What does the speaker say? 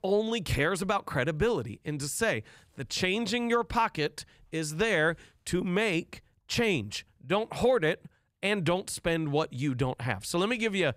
only cares about credibility and to say the changing your pocket is there to make change don't hoard it and don't spend what you don't have so let me give you